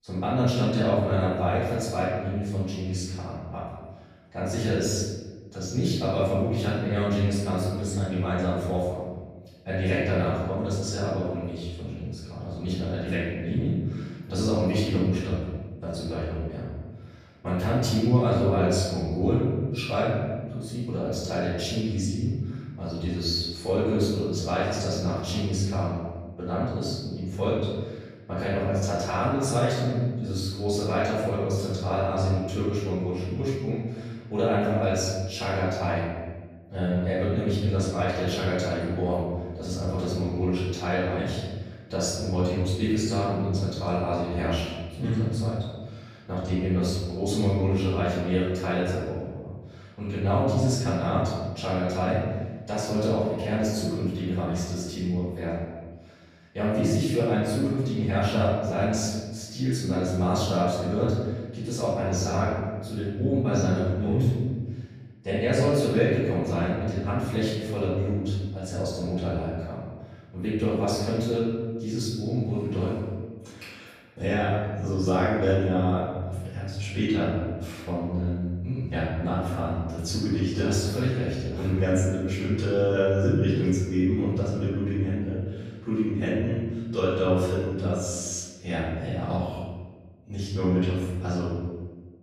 Zum anderen stammt er auch in einer weit verzweigten Linie von Genghis Khan ab. Ganz sicher ist das nicht, aber vermutlich hatten er und Genghis Khan zumindest einen gemeinsamen Vorfahren. Ein direkter Nachkomme, das ist er aber wohl nicht von Genghis Khan, also nicht in einer direkten Linie und das ist auch ein wichtiger Umstand dazu gleich noch mehr. Man kann Timur also als Mongolen beschreiben, im Prinzip, oder als Teil der Chingisiden, also dieses Volkes oder des Reiches, das nach Chingis Khan benannt ist und ihm folgt. Man kann ihn auch als Tatan bezeichnen, dieses große Reitervolk aus Zentralasien mit türkisch-mongolischem Ursprung, oder einfach als Chagatai. Er wird nämlich in das Reich der Chagatai geboren. Das ist einfach das mongolische Teilreich das im heutigen Usbekistan und in Zentralasien herrscht zu mhm. dieser Zeit. Nachdem eben das große mongolische Reich in mehrere Teile zerbrochen war. Und genau dieses Kanat, Chagatai, das sollte auch der Kern des zukünftigen Reichs des Timur werden. Ja, und wie es sich für einen zukünftigen Herrscher seines Stils und seines Maßstabs gehört, gibt es auch eine Sage zu den Omen bei seiner Geburt. Mhm. Denn er soll zur Welt gekommen sein mit den Handflächen voller Blut, als er aus dem Mutterleib kam. Und Viktor, was könnte... Dieses oben wohl bedeuten? Naja, so sagen werden ja oft erst später von ähm, hm. ja, Nachfahren dazu gedichtet. Da hast du völlig recht, ja. um dem Ganzen eine bestimmte Sinnrichtung zu geben. Mhm. Und das mit den blutigen Händen, blutigen Händen, deutet darauf hin, dass er er auch nicht nur mit, Also